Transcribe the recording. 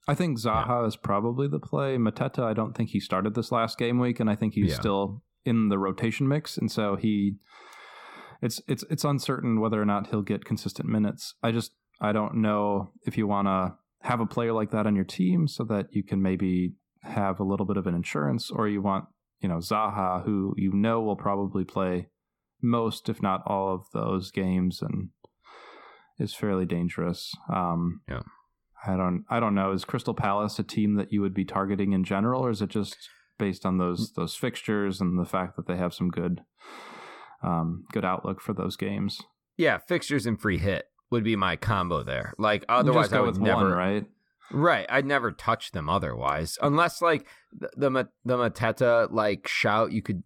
i think zaha yeah. is probably the play mateta i don't think he started this last game week and i think he's yeah. still in the rotation mix and so he it's it's it's uncertain whether or not he'll get consistent minutes i just i don't know if you want to have a player like that on your team so that you can maybe have a little bit of an insurance or you want, you know, Zaha who you know will probably play most if not all of those games and is fairly dangerous. Um yeah. I don't I don't know is Crystal Palace a team that you would be targeting in general or is it just based on those those fixtures and the fact that they have some good um good outlook for those games? Yeah, fixtures and free hit would be my combo there. Like otherwise I would never one, right Right, I'd never touch them otherwise, unless like the, the the Mateta like shout. You could